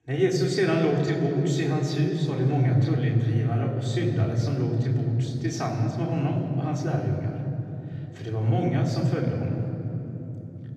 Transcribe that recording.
När Jesus sedan låg till bords i hans hus var det många tullindrivare och syndare som låg till bords tillsammans med honom och hans lärjungar. För det var många som följde honom.